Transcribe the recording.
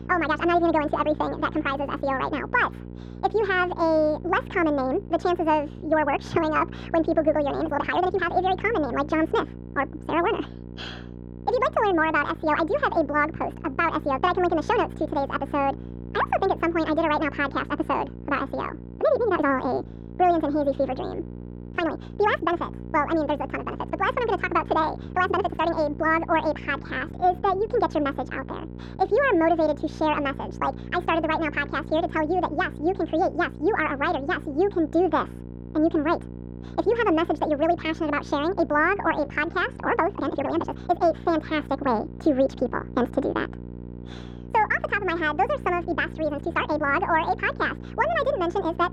oh my gosh, I'm not even going to go into everything that comprises SEO right now. But. If you have a less common name, the chances of your work showing up when people Google your name is a little bit higher than if you have a very common name like John Smith or Sarah Werner. if you'd like to learn more about SEO, I do have a blog post about SEO that I can link in the show notes to today's episode. I also think at some point I did a Right Now podcast episode about SEO. Maybe maybe that was all a brilliant and hazy fever dream. Finally, the last benefit, well, I mean, there's a ton of benefits, but the last one I'm going to talk about today, the last benefit to starting a blog or a podcast, is that you can get your message out there. If you are motivated to share a message, like, I started the Right Now podcast here to tell you that, yes, you can create. yes, you are a writer. Yes, you can do this. And you can write. If you have a message that you're really passionate about sharing, a blog or a podcast, or both, again, if you're really ambitious, is a fantastic way to reach people and to do that. So, off the top of my head, those are some of the best reasons to start a blog or a podcast. One that I didn't mention is that,